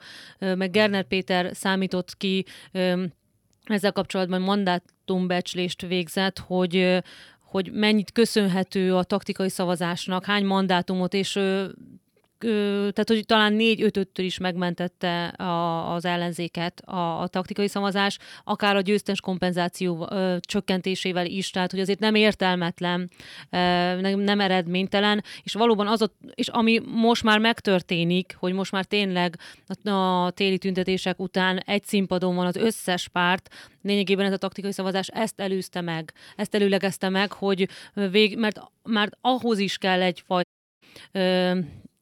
meg Gerner Péter számított ki ezzel kapcsolatban mandátumbecslést végzett, hogy hogy mennyit köszönhető a taktikai szavazásnak, hány mandátumot, és tehát, hogy talán négy ötöttől is megmentette a, az ellenzéket a, a taktikai szavazás, akár a győztes kompenzáció ö, csökkentésével is, tehát hogy azért nem értelmetlen, ö, nem, nem eredménytelen, és valóban az a, És ami most már megtörténik, hogy most már tényleg a, a téli tüntetések után egy színpadon van az összes párt, lényegében ez a taktikai szavazás ezt előzte meg, ezt előlegezte meg, hogy vég, mert, mert ahhoz is kell egyfajta. Ö,